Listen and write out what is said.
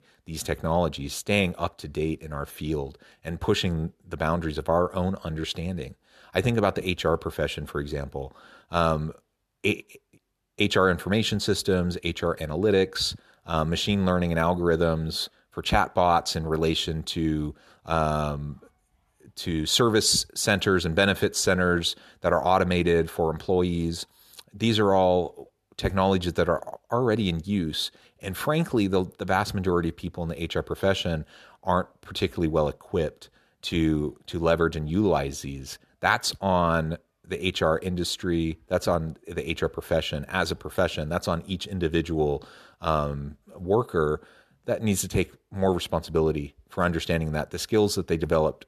these technologies, staying up to date in our field, and pushing the boundaries of our own understanding. I think about the HR profession, for example um, a- HR information systems, HR analytics, uh, machine learning and algorithms. For chatbots in relation to um, to service centers and benefit centers that are automated for employees, these are all technologies that are already in use. And frankly, the, the vast majority of people in the HR profession aren't particularly well equipped to to leverage and utilize these. That's on the HR industry. That's on the HR profession as a profession. That's on each individual um, worker. That needs to take more responsibility for understanding that the skills that they developed,